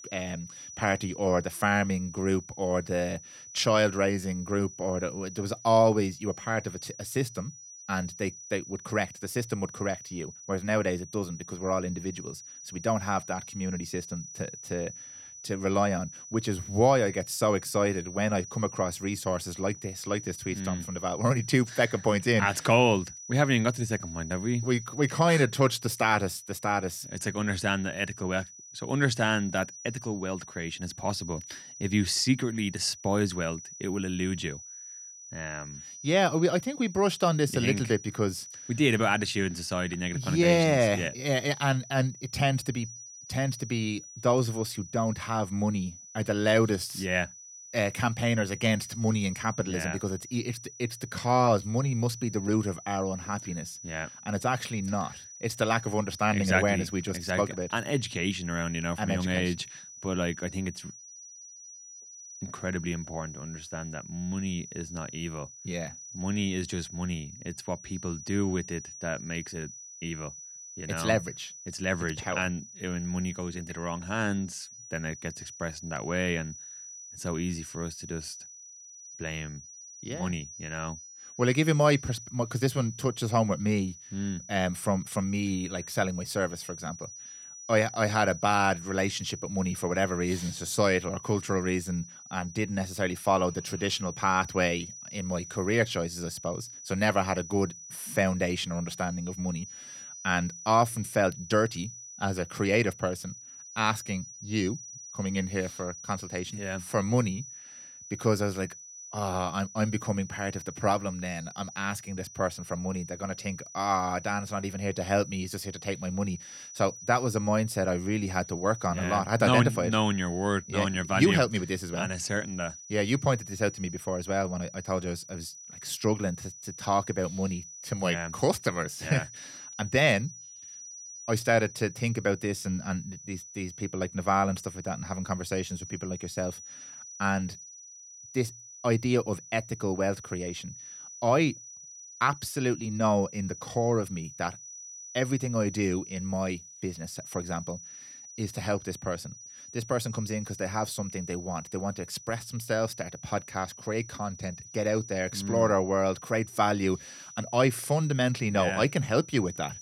um, party or the farming group or the child raising group, or the, there was always, you were part of a, t- a system. And they, they would correct the system would correct you. Whereas nowadays it doesn't because we're all individuals. So we don't have that community system to to, to rely on, which is why I get so excited when I come across resources like this, like this tweet dump mm. from the Val. We're only two second points in. That's cold. We haven't even got to the second point, have we? We we kind of touched the status, the status. It's like understand the ethical wealth. So understand that ethical wealth creation is possible. If you secretly despise wealth, it will elude you. Um, yeah, we, I think we brushed on this a little bit because we did about attitude in society, negative connotations. Yeah, yeah, yeah, and and it tends to be tends to be those of us who don't have money are the loudest yeah. uh, campaigners against money and capitalism yeah. because it's it's it's the cause. Money must be the root of our unhappiness. Yeah, and it's actually not. It's the lack of understanding exactly. and awareness we just exactly. spoke about and education around you know from a young age. But like, I think it's incredibly important to understand that money is not evil yeah money is just money it's what people do with it that makes it evil you know? it's leverage it's leverage it's and when money goes into the wrong hands then it gets expressed in that way and it's so easy for us to just blame yeah. money you know well i give you my because pers- this one touches home with me mm. um, from from me like selling my service for example I, I had a bad relationship with money for whatever reason, societal or cultural reason, and didn't necessarily follow the traditional pathway in my career choices, I suppose. So, never had a good foundation or understanding of money, and often felt dirty as a creative person asking you coming in here for consultation yeah. for money because I was like, oh, I'm, I'm becoming part of the problem then. I'm asking this person for money. They're going to think, oh, Dan's not even here to help me. He's just here to take my money. So that was a mindset I really had to work on yeah. a lot. I had to knowing, identify it. Knowing your worth, yeah. knowing your value. You helped me with this as well. And a certain... The- yeah, you pointed this out to me before as well when I, I told you I was, I was like struggling to, to talk about money to my yeah. customers. Yeah. and then I started to think about this and and these, these people like Naval and stuff like that and having conversations with people like yourself. And this... Idea of ethical wealth creation. I absolutely know in the core of me that everything I do in my business, for example, is to help this person. This person comes in because they have something they want. They want to express themselves, start a podcast, create content, get out there, explore mm. our world, create value. And I fundamentally know yeah. I can help you with that.